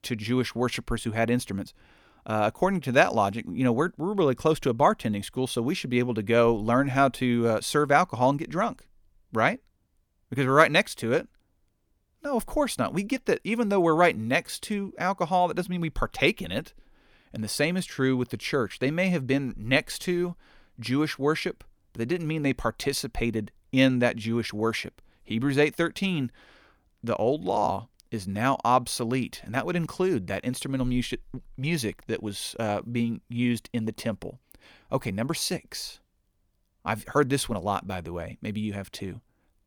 to Jewish worshipers who had instruments, uh, according to that logic, you know, we're, we're really close to a bartending school, so we should be able to go learn how to uh, serve alcohol and get drunk, right? Because we're right next to it. No, of course not. We get that even though we're right next to alcohol, that doesn't mean we partake in it. And the same is true with the church. They may have been next to Jewish worship. But they didn't mean they participated in that Jewish worship. Hebrews 8:13, the old law is now obsolete, and that would include that instrumental music that was uh, being used in the temple. Okay, number six. I've heard this one a lot, by the way. Maybe you have too.